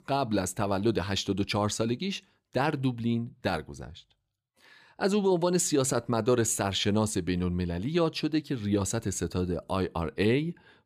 قبل از تولد 84 سالگیش در دوبلین درگذشت. از او به عنوان سیاستمدار سرشناس بین المللی یاد شده که ریاست ستاد IRA